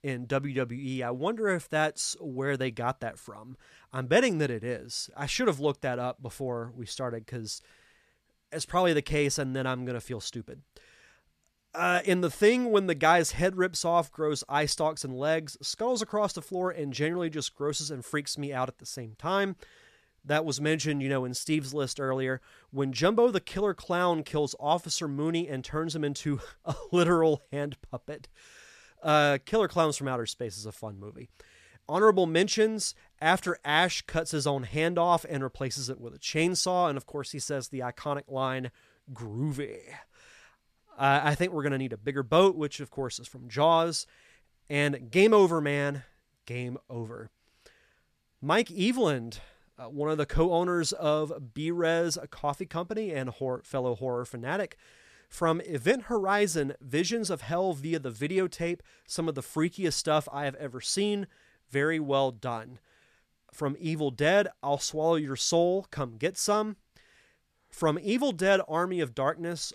in WWE. I wonder if that's where they got that from. I'm betting that it is. I should have looked that up before we started, because it's probably the case, and then I'm going to feel stupid. Uh, in the thing when the guy's head rips off, grows eye stalks and legs, scuttles across the floor, and generally just grosses and freaks me out at the same time. That was mentioned, you know, in Steve's list earlier. When Jumbo the Killer Clown kills Officer Mooney and turns him into a literal hand puppet. Uh, Killer Clowns from Outer Space is a fun movie. Honorable mentions after Ash cuts his own hand off and replaces it with a chainsaw. And of course, he says the iconic line groovy. Uh, I think we're gonna need a bigger boat, which of course is from Jaws. and Game over man, game over. Mike Eveland, uh, one of the co-owners of B-Rez, a coffee company and horror, fellow horror fanatic, from Event Horizon, visions of Hell via the videotape, some of the freakiest stuff I have ever seen. Very well done. From Evil Dead, I'll swallow your soul, come get some. From Evil Dead, Army of Darkness,